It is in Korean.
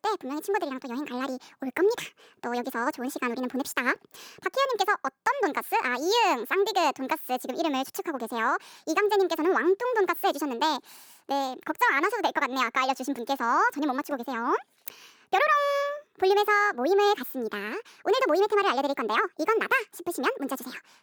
분명히 친구들이랑 또 여행 갈 날이 올 겁니다. 또 여기서 좋은 시간 우리는 보냅시다. 박혜연님께서 어떤 돈가스? 아 이응 쌍디그 돈가스 지금 이름을 추측하고 계세요. 이강재님께서는 왕뚱 돈가스 해주셨는데. 네. 걱정 안 하셔도 될것 같네요. 아까 알려주신 분께서. 전혀 못 맞추고 계세요. 뾰로롱! 볼륨에서 모임을 갔습니다. 오늘도 모임의 테마를 알려드릴 건데요. 이건 나다! 싶으시면 문자 주세요.